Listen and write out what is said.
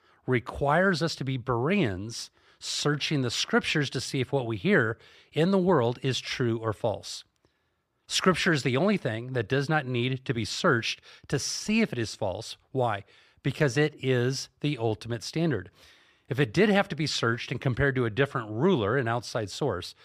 requires us to be Bereans searching the scriptures to see if what we hear in the world is true or false. Scripture is the only thing that does not need to be searched to see if it is false. Why? Because it is the ultimate standard. If it did have to be searched and compared to a different ruler, an outside source,